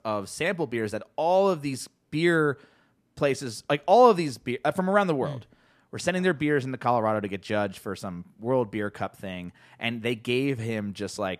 of sample beers that all of these. Beer places, like all of these beer from around the world right. were sending their beers into Colorado to get judged for some world beer cup thing, and they gave him just